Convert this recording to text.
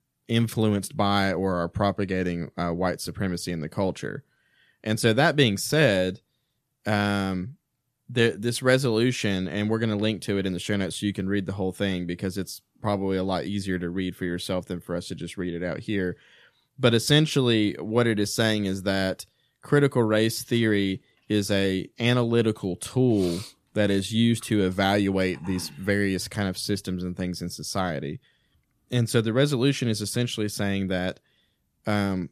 influenced by or are propagating uh, white supremacy in the culture. And so, that being said, um, the, this resolution, and we're going to link to it in the show notes so you can read the whole thing because it's probably a lot easier to read for yourself than for us to just read it out here. But essentially, what it is saying is that. Critical race theory is a analytical tool that is used to evaluate these various kind of systems and things in society, and so the resolution is essentially saying that, um,